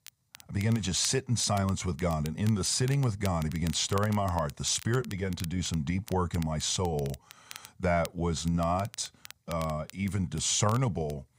I began to just sit in silence with God. And in the sitting with God, He began stirring my heart. The Spirit began to do some deep work in my soul that was not uh, even discernible